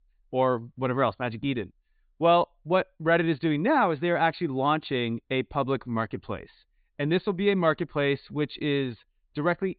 or whatever else, Magic Eden. Well, what Reddit is doing now is they are actually launching a public marketplace. And this will be a marketplace which is directly